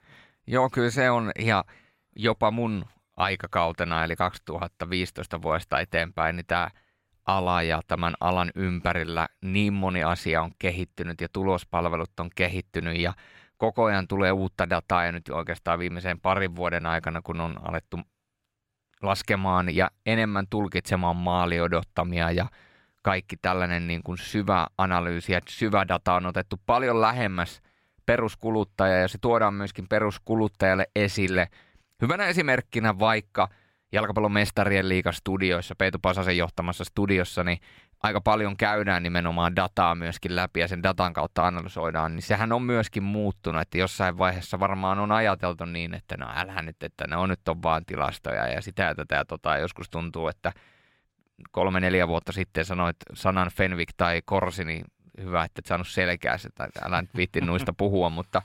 Joo, kyllä se on ihan jopa mun aikakautena, eli 2015 vuodesta eteenpäin, niin tämä ala ja tämän alan ympärillä niin moni asia on kehittynyt ja tulospalvelut on kehittynyt ja koko ajan tulee uutta dataa ja nyt oikeastaan viimeisen parin vuoden aikana, kun on alettu laskemaan ja enemmän tulkitsemaan maaliodottamia ja kaikki tällainen niin kuin syvä analyysi ja syvä data on otettu paljon lähemmäs peruskuluttaja ja se tuodaan myöskin peruskuluttajalle esille. Hyvänä esimerkkinä vaikka, jalkapallomestarien liikastudioissa, studioissa, Pasasen johtamassa studiossa, niin aika paljon käydään nimenomaan dataa myöskin läpi ja sen datan kautta analysoidaan, niin sehän on myöskin muuttunut, että jossain vaiheessa varmaan on ajateltu niin, että no älhä että ne no on nyt on vaan tilastoja ja sitä ja tätä tota, joskus tuntuu, että kolme neljä vuotta sitten sanoit sanan Fenwick tai Korsi, niin hyvä, että et saanut selkää sitä, älä nyt puhua, mutta,